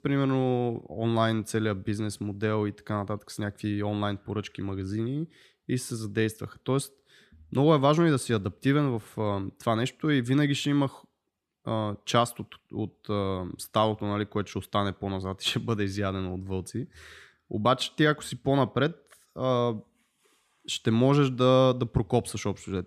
примерно, онлайн целият бизнес модел и така нататък с някакви онлайн поръчки, магазини и се задействаха. Тоест, много е важно и да си адаптивен в а, това нещо и винаги ще имах а, част от, от сталото, нали, което ще остане по-назад и ще бъде изядено от вълци. Обаче ти, ако си по-напред, а, ще можеш да, да прокопсаш